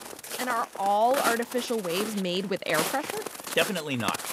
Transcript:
And are all artificial waves made with air pressure? Definitely not.